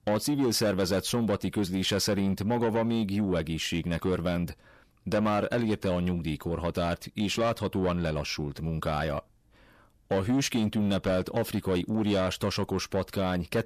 A civil szervezet szombati közlése szerint maga van még jó egészségnek örvend, de már elérte a nyugdíjkorhatárt és láthatóan lelassult munkája. A hűsként ünnepelt afrikai úriás tasakos patkány